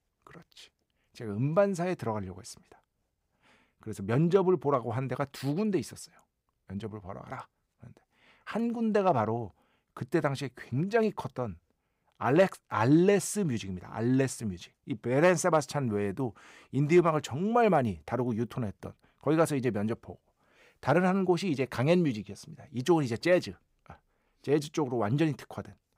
그렇지. 제가 음반사에 들어가려고 했습니다. 그래서 면접을 보라고 한 데가 두 군데 있었어요. 면접을 보러 가라. 한 군데가 바로 그때 당시에 굉장히 컸던 알렉스, 알레스 뮤직입니다. 알레스 뮤직. 이 베렌 세바스찬 외에도 인디 음악을 정말 많이 다루고 유턴했던, 거기 가서 이제 면접 보고. 다른 한 곳이 이제 강연 뮤직이었습니다. 이쪽은 이제 재즈. 재즈 쪽으로 완전히 특화된.